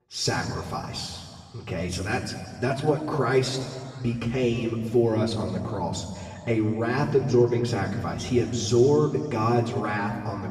sacrifice Okay, so that's that's what Christ became for us on the cross, a wrath absorbing sacrifice. He absorbed God's wrath on the